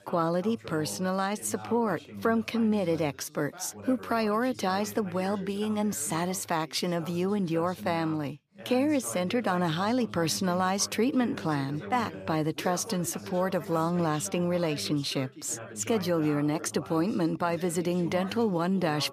personalized support from committed experts who prioritize the well-being and satisfaction of you and your family. Care is centered on a highly personalized treatment plan backed by the trust and support of long-lasting relationships. Schedule your next appointment by visiting